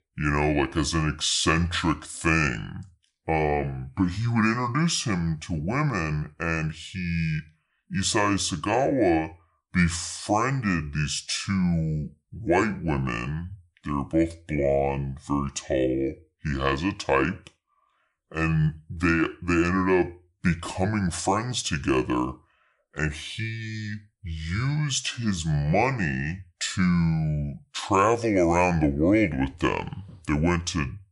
you know, like as an eccentric thing. Um, but he would introduce him to women and he, Isai Sagawa befriended these two white women. They're both blonde, very tall. He has a type and they they ended up becoming friends together and he used his money to travel around the world with them. They went to